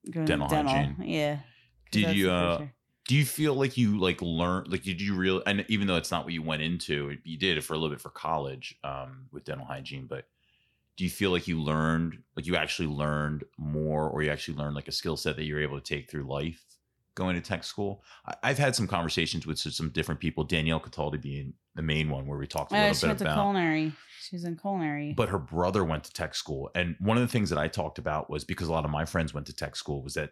going dental to dental. hygiene. Yeah. Did you? uh sure. Do you feel like you like learned, like, did you really, and even though it's not what you went into, you did it for a little bit for college um, with dental hygiene, but do you feel like you learned, like, you actually learned more, or you actually learned like a skill set that you are able to take through life going to tech school? I, I've had some conversations with some different people, Danielle Cataldi being, the Main one where we talked I a little bit went about to culinary, she's in culinary, but her brother went to tech school. And one of the things that I talked about was because a lot of my friends went to tech school was that